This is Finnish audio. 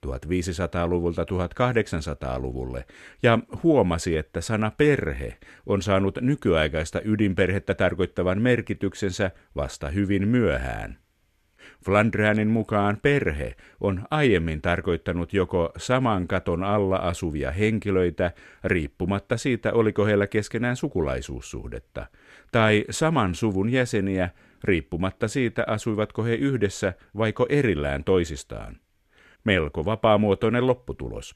1500-luvulta 1800-luvulle ja huomasi, että sana perhe on saanut nykyaikaista ydinperhettä tarkoittavan merkityksensä vasta hyvin myöhään. Flandrianin mukaan perhe on aiemmin tarkoittanut joko saman katon alla asuvia henkilöitä, riippumatta siitä oliko heillä keskenään sukulaisuussuhdetta, tai saman suvun jäseniä, riippumatta siitä asuivatko he yhdessä vaiko erillään toisistaan. Melko vapaamuotoinen lopputulos.